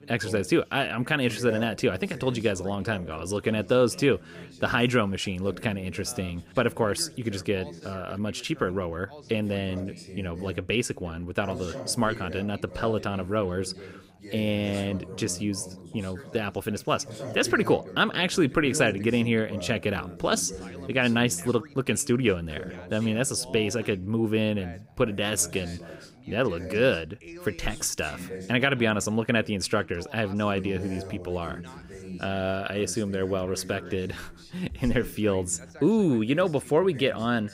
exercise too I, i'm kind of interested in that too i think i told you guys a long time ago i was looking at those too the hydro machine looked kind of interesting but of course you could just get a, a much cheaper rower and then you know like a basic one without all the smart content not the peloton of rowers and just use you know the apple fitness plus that's pretty cool i'm actually pretty excited to get in here and check it out plus they got a nice little looking studio in there. I mean, that's a space I could move in and put a desk, and that'll look good for tech stuff. And I got to be honest, I'm looking at the instructors. I have no idea who these people are. Uh, I assume they're well respected in their fields. Ooh, you know, before we get on